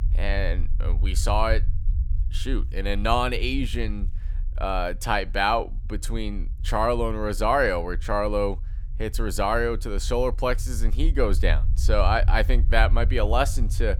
And we saw it, shoot, in a non-Asian uh, type bout between Charlo and Rosario, where Charlo hits Rosario to the solar plexus and he goes down. So I, I think that might be a lesson to,